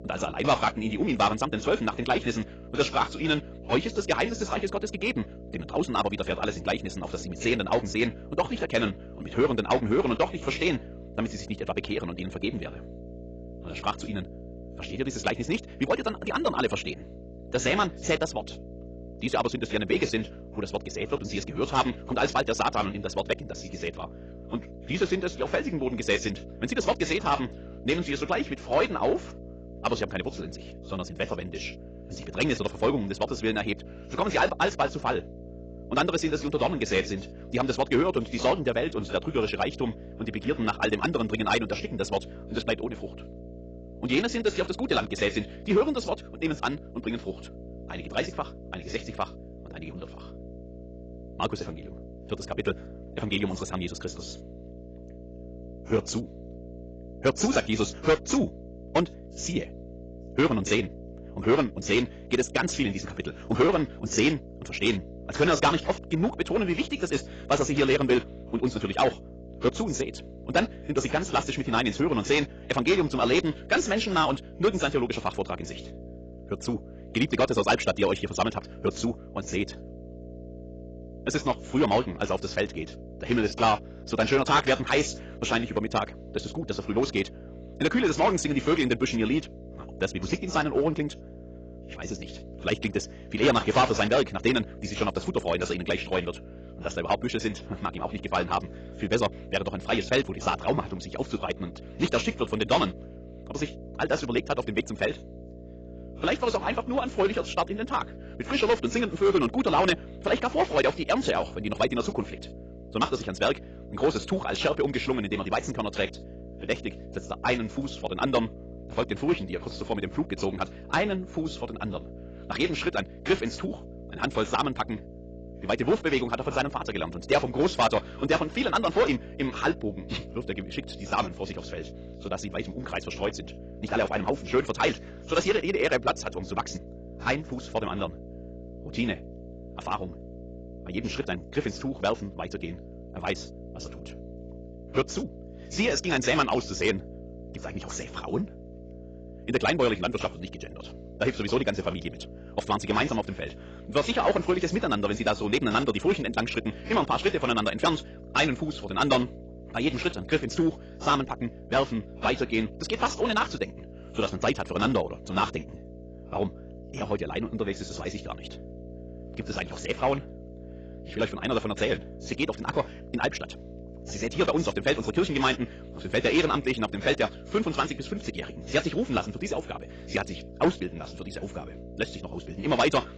Und als er allein war, fragten ihn die um ihn waren, samt den Zwölfen, nach den Gleichnissen. Und er sprach zu ihnen: Euch ist das Geheimnis des Reiches Gottes gegeben. Denen draußen aber widerfährt alles in Gleichnissen, auf das sie mit sehenden Augen sehen und doch nicht erkennen, und mit hörenden Augen hören und doch nicht verstehen, damit sie sich nicht etwa bekehren und ihnen vergeben werde. Und er sprach zu ihnen: Versteht ihr dieses Gleichnis nicht? Wie wollt ihr dann die anderen alle verstehen? Der Sämann sät das Wort. Diese aber sind es, die an dem Wege sind, wo das Wort gesät wird und sie es gehört haben, kommt alsbald der Satan und nimmt das Wort weg, in das sie gesät war. Und diese sind es, die auf felsigen Boden gesät sind. Wenn sie das Wort gesät haben, nehmen sie es sogleich mit Freuden auf, aber sie haben keine Wurzel in sich, sondern sind wetterwendisch. Wenn sich Bedrängnis oder Verfolgung um des Wortes willen erhebt, so kommen sie alsbald zu Fall. Und andere sind es, die unter Dornen gesät sind, die haben das Wort gehört und die Sorgen der Welt und der trügerische Reichtum und die Begierden nach all dem anderen dringen ein und ersticken das Wort und es bleibt ohne Frucht. Und jene sind es, die auf das gute Land gesät sind, die hören das Wort und nehmen es an und bringen Frucht. Einige dreißigfach, einige sechzigfach und einige hundertfach. Markus Evangelium, viertes Kapitel, Evangelium unseres Herrn Jesus Christus. Hört zu. Hört zu, sagt Jesus, hört zu und siehe. Hören und sehen. Um Hören und sehen geht es ganz viel in diesem Kapitel. Um Hören und sehen und verstehen. Als könne er es gar nicht oft genug betonen, wie wichtig das ist, was er Sie hier lehren will und uns natürlich auch. Hört zu und seht. Und dann nimmt er sie ganz plastisch mit hinein ins Hören und Sehen. Evangelium zum Erleben, ganz menschennah und nirgends ein theologischer Fachvortrag in Sicht. Hört zu, geliebte Gottes aus Albstadt, die ihr euch hier versammelt habt. Hört zu und seht. Es ist noch früher Morgen, als er auf das Feld geht. Der Himmel ist klar. Es wird ein schöner Tag werden, heiß, wahrscheinlich über Mittag. Da ist es gut, dass er früh losgeht. In der Kühle des Morgens singen die Vögel in den Büschen ihr Lied. Ob das wie Musik in seinen Ohren klingt? Ich weiß es nicht. Vielleicht klingt es viel eher nach Gefahr für sein Werk, nach denen, die sich schon auf das Futter freuen, das er ihnen gleich streuen wird. Und dass da überhaupt Büsche sind, mag ihm auch nicht gefallen haben. Viel besser wäre doch ein freies Feld, wo die Saat Raum hat, um sich aufzubreiten und nicht erstickt wird von den Dornen. Ob er sich all das überlegt hat auf dem Weg zum Feld? Vielleicht war es auch einfach nur ein fröhlicher Start in den Tag, mit frischer Luft und singenden Vögeln und guter Laune, vielleicht gar Vorfreude auf die Ernte auch, wenn die noch weit in der Zukunft liegt. So macht er sich ans Werk, ein großes Tuch als Schärpe umgeschlungen, indem er die Weizenkörner trägt. Bedächtig setzt er einen Fuß vor den anderen, er folgt den Furchen, die er kurz zuvor mit dem Pflug gezogen hat, einen Fuß vor den anderen. Nach jedem Schritt ein Griff ins Tuch, eine Handvoll Samen packen, die weite Wurfbewegung hat er von seinem Vater gelernt und der vom Großvater und der von vielen anderen vor ihm. Im Halbbogen wirft er geschickt die Samen vor sich aufs Feld, sodass sie in weitem Umkreis verstreut sind. Nicht alle auf einem Haufen, schön verteilt, so sodass jede Ehre Platz hat, um zu wachsen. Ein Fuß vor dem anderen. Routine. Erfahrung. Bei jedem Schritt ein Griff ins Tuch werfen, weitergehen. Er weiß, was er tut. Hört zu! Siehe, es ging ein Sämann auszusehen. Gibt's eigentlich auch Säefrauen? In der kleinbäuerlichen Landwirtschaft wird nicht gegendert. Da hilft sowieso die ganze Familie mit. Oft waren sie gemeinsam auf dem Feld. Und war sicher auch ein fröhliches Miteinander, wenn sie da so nebeneinander die Furchen entlang schritten, immer ein paar Schritte voneinander entfernt, einen Fuß vor den anderen, bei jedem Schritt ein Griff ins Tuch, Samen packen, werfen, weitergehen. Das geht fast ohne nachzudenken, sodass man Zeit hat füreinander oder zum Nachdenken. Warum er heute allein unterwegs ist, das weiß ich gar nicht. Gibt es eigentlich auch Seefrauen? Ich will euch von einer davon erzählen. Sie geht auf den Acker in Albstadt. Sie sät hier bei uns auf dem Feld unserer Kirchengemeinden, auf dem Feld der Ehrenamtlichen, auf dem Feld der 25- bis 50-Jährigen. Sie hat sich rufen lassen für diese Aufgabe. Sie hat sich ausbilden lassen für diese Aufgabe. Lässt sich noch ausbilden immer weiter,